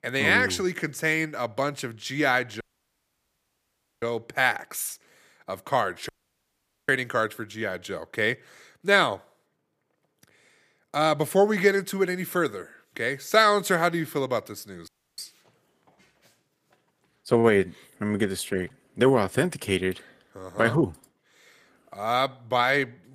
And they Ooh. actually contained a bunch of G.I. Joe packs of cards, trading cards for G.I. Joe, okay? Now, uh, before we get into it any further, okay? Silencer, how do you feel about this news? So wait, let me get this straight. They were authenticated uh-huh. by who? Uh by